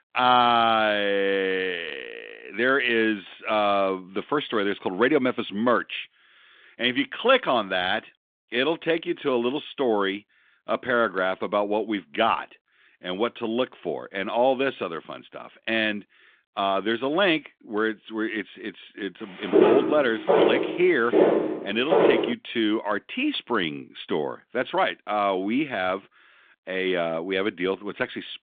there is uh the first story there's called Radio Memphis merch and if you click on that it'll take you to a little story a paragraph about what we've got and what to look for and all this other fun stuff and uh there's a link where it's where it's it's it's in bold letters click here and it'll take you to our Teespring store. That's right. Uh, we have a uh, we have a deal. Well, it's actually